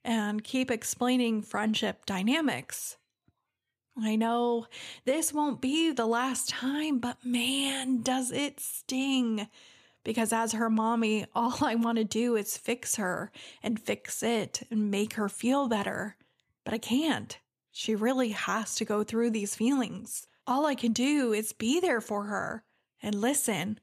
and keep explaining friendship dynamics. I know this won't be the last time, but man, does it sting. Because as her mommy, all I want to do is fix her and fix it and make her feel better. But I can't. She really has to go through these feelings. All I can do is be there for her and listen